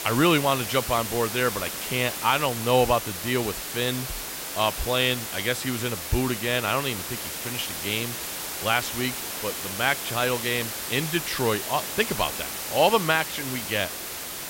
I really wanted to jump on board there, but I can't. I don't know about the deal with Finn uh, playing. I guess he was in a boot again. I don't even think he finished a game last week. But the MAC title game in Detroit uh, think about that. All the maxing we get,